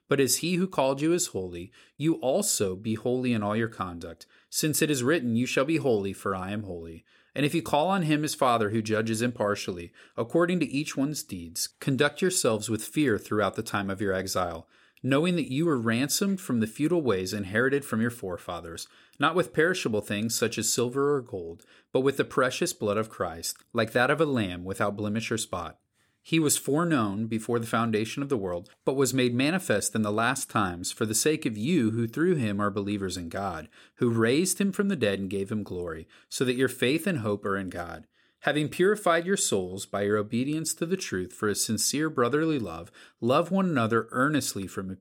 but as He who called you is holy, you also be holy in all your conduct, since it is written, You shall be holy, for I am holy. And if you call on Him, His Father, who judges impartially, according to each one's deeds, conduct yourselves with fear throughout the time of your exile. Knowing that you were ransomed from the feudal ways inherited from your forefathers, not with perishable things such as silver or gold, but with the precious blood of Christ, like that of a lamb without blemish or spot. He was foreknown before the foundation of the world, but was made manifest in the last times for the sake of you, who through him are believers in God, who raised him from the dead and gave him glory, so that your faith and hope are in God. Having purified your souls by your obedience to the truth for a sincere brotherly love, love one another earnestly from a